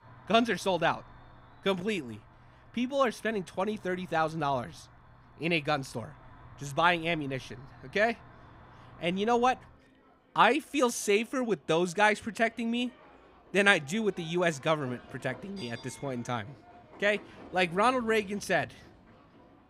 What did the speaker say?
Guns are sold out completely. People are spending twenty thirty thousand dollars in a gun store, just buying ammunition, okay? And you know what? I feel safer with those guys protecting me. Than I do with the US government protecting me at this point in time. Okay? Like Ronald Reagan said,